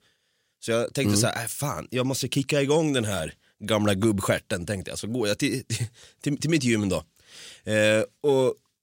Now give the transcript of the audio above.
Så jag tänkte mm. så här: äh, fan jag måste kicka igång den här gamla gubbstjärten tänkte jag Så går jag till, till, till mitt gym då eh, Och